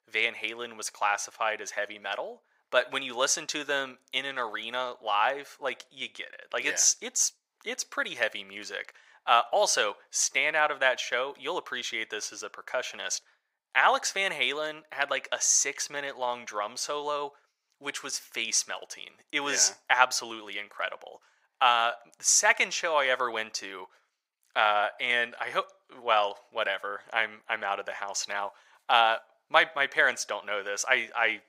Van Halen was classified as heavy metal, but when you listen to them in an arena live, like you get it. Like it's yeah. it's, it's it's pretty heavy music. Uh, also, stand out of that show, you'll appreciate this as a percussionist. Alex Van Halen had like a six minute long drum solo. Which was face melting. It was yeah. absolutely incredible. Uh, the second show I ever went to, uh, and I hope well. Whatever, I'm I'm out of the house now. Uh, my my parents don't know this. I I